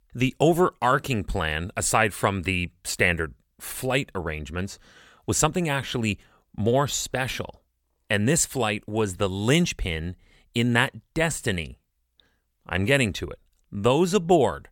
The overarching plan, aside from the standard flight arrangements, was something actually more special, and this flight was the linchpin in that destiny. I'm getting to it. Those aboard